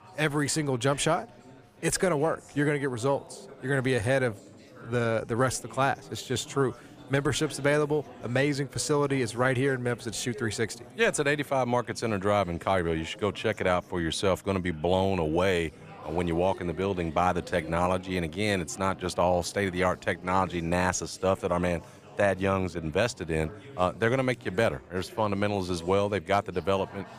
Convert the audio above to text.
Every single jump shot, it's going to work. You're going to get results. You're going to be ahead of the the rest of the class. It's just true. Membership's available. Amazing facility is right here in Memphis at Shoot Three Hundred and Sixty. Yeah, it's at Eighty Five Market Center Drive in Cairo. You should go check it out for yourself. Going to be blown away when you walk in the building by the technology. And again, it's not just all state of the art technology, NASA stuff that our man. That Young's invested in, uh, they're going to make you better. There's fundamentals as well. They've got the development